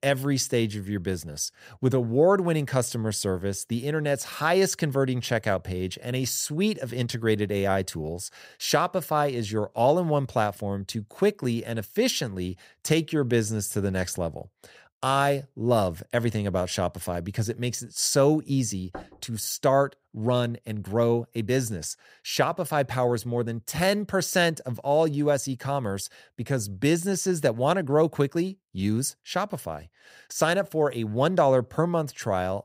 every stage of your business. With award winning customer service, the internet's highest converting checkout page, and a suite of integrated AI tools, Tools, Shopify is your all in one platform to quickly and efficiently take your business to the next level. I love everything about Shopify because it makes it so easy to start. Run and grow a business. Shopify powers more than 10% of all U.S. e-commerce because businesses that want to grow quickly use Shopify. Sign up for a one-dollar-per-month trial